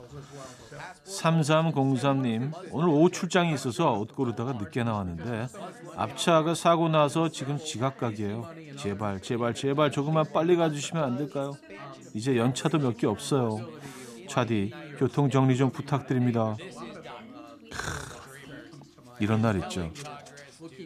3 3 0 3님 오늘 오후 출장이 있어서 옷 고르다가 늦게 나왔는데 앞차가 사고 나서 지금 지각각이에요. 제발 제발 제발 조금만 빨리 가주시면 안 될까요? 이제 연차도 몇개 없어요. 차디 교통 정리 좀 부탁드립니다. 크, 이런 날있죠